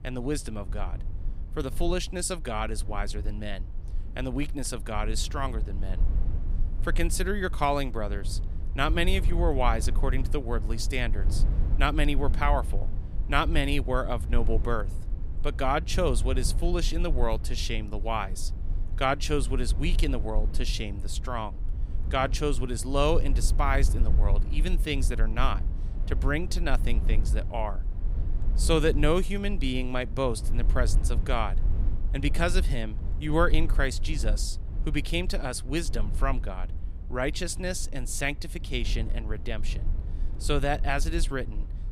and the wisdom of God. For the foolishness of God is wiser than men, and the weakness of God is stronger than men. For consider your calling, brothers. Not many of you were wise according to the worldly standards. Not many were powerful. Not many were of noble birth. But God chose what is foolish in the world to shame the wise. God chose what is weak in the world to shame the strong. God chose what is low and despised in the world, even things that are not, to bring to nothing things that are, so that no human being might boast in the presence of God. And because of him, you are in Christ Jesus, who became to us wisdom from God, righteousness and sanctification and redemption, so that, as it is written,